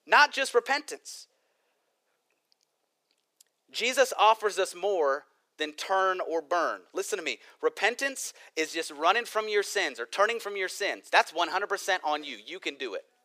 not just repentance. Jesus offers us more than turn or burn. Listen to me. Repentance is just running from your sins or turning from your sins. That's 100% on you. You can do it.